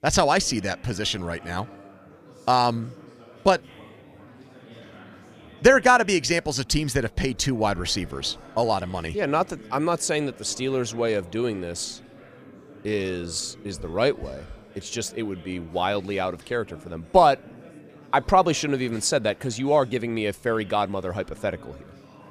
that's how I see that position right now. Um, but. There gotta be examples of teams that have paid two wide receivers a lot of money. Yeah, not that I'm not saying that the Steelers way of doing this is is the right way. It's just it would be wildly out of character for them. But I probably shouldn't have even said that because you are giving me a fairy godmother hypothetical here.